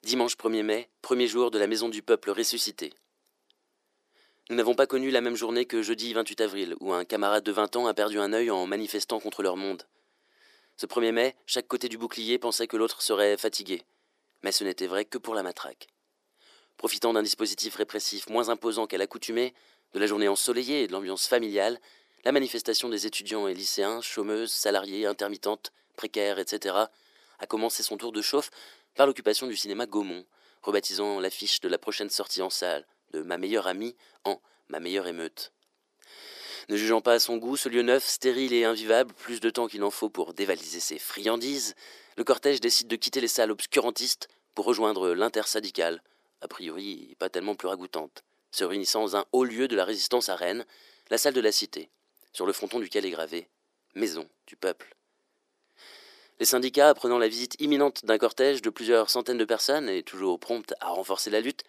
Dimanche 1er mai, premier jour de la maison du peuple ressuscité. Nous n'avons pas connu la même journée que jeudi 28 avril, où un camarade de 20 ans a perdu un œil en manifestant contre leur monde. Ce 1er mai, chaque côté du bouclier pensait que l'autre serait fatigué. Mais ce n'était vrai que pour la matraque. Profitant d'un dispositif répressif moins imposant qu'à l'accoutumée, de la journée ensoleillée et de l'ambiance familiale, la manifestation des étudiants et lycéens, chômeuses, salariés, intermittentes, précaires, etc., a commencé son tour de chauffe par l'occupation du cinéma Gaumont, rebaptisant l'affiche de la prochaine sortie en salle de Ma meilleure amie en Ma meilleure émeute. Ne jugeant pas à son goût ce lieu neuf, stérile et invivable, plus de temps qu'il en faut pour dévaliser ses friandises, le cortège décide de quitter les salles obscurantistes pour rejoindre l'intersadicale, a priori pas tellement plus ragoûtante, se réunissant dans un haut lieu de la résistance à Rennes, la salle de la cité. Sur le fronton duquel est gravé Maison du peuple. Les syndicats, apprenant la visite imminente d'un cortège de plusieurs centaines de personnes et toujours promptes à renforcer la lutte,